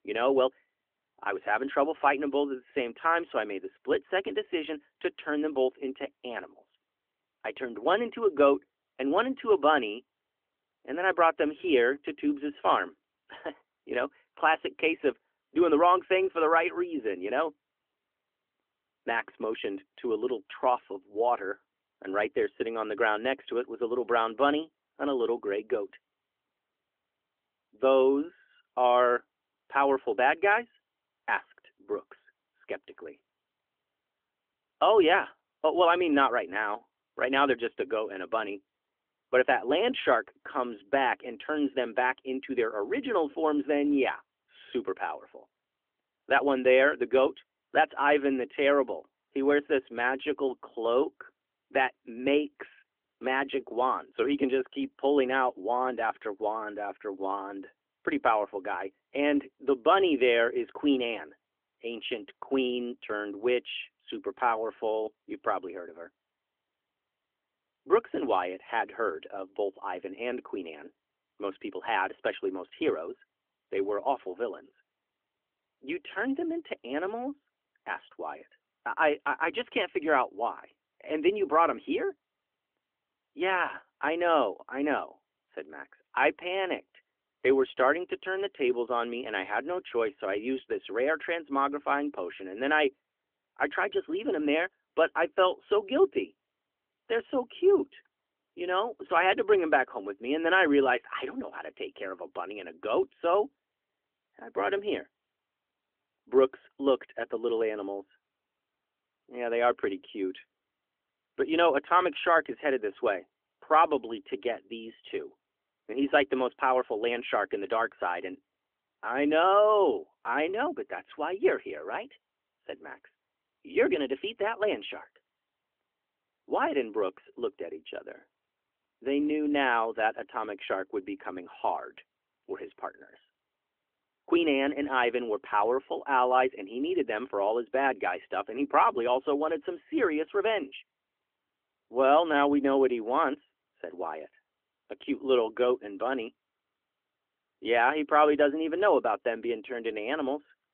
you know? Well, I was having trouble fighting them both at the same time, so I made the split second decision to turn them both into animals. I turned one into a goat and one into a bunny, and then I brought them here to Tubes' farm. you know, classic case of doing the wrong thing for the right reason, you know? Max motioned to a little trough of water. And right there, sitting on the ground next to it, was a little brown bunny and a little gray goat. Those are powerful bad guys? asked Brooks skeptically. Oh, yeah. Oh, well, I mean, not right now. Right now, they're just a goat and a bunny. But if that land shark comes back and turns them back into their original forms, then yeah, super powerful. That one there, the goat, that's Ivan the Terrible. He wears this magical cloak. That makes magic wands. So he can just keep pulling out wand after wand after wand. Pretty powerful guy. And the bunny there is Queen Anne. Ancient queen turned witch, super powerful. You've probably heard of her. Brooks and Wyatt had heard of both Ivan and Queen Anne. Most people had, especially most heroes. They were awful villains. You turned them into animals? asked Wyatt. I I, I just can't figure out why. And then you brought them here? Yeah, I know. I know, said Max. I panicked. They were starting to turn the tables on me and I had no choice so I used this rare transmogrifying potion and then I I tried just leaving them there, but I felt so guilty. They're so cute, you know? So I had to bring them back home with me and then I realized I don't know how to take care of a bunny and a goat, so I brought him here. Brooks looked at the little animals. Yeah, they are pretty cute. But you know, Atomic Shark is headed this way, probably to get these two. And he's like the most powerful land shark in the dark side, and. I know, I know, but that's why you're here, right? said Max. You're gonna defeat that land shark. Wyatt and Brooks looked at each other. They knew now that Atomic Shark would be coming hard for his partners. Queen Anne and Ivan were powerful allies, and he needed them for all his bad guy stuff, and he probably also wanted some serious revenge. Well, now we know what he wants, said Wyatt. A cute little goat and bunny. Yeah, he probably doesn't even know about them being turned into animals,